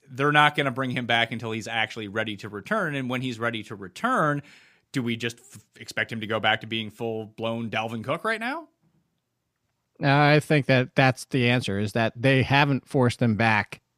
they're not going to bring him back until he's actually ready to return. And when he's ready to return, do we just f- expect him to go back to being full-blown Dalvin Cook right now? Uh, I think that that's the answer, is that they haven't forced him back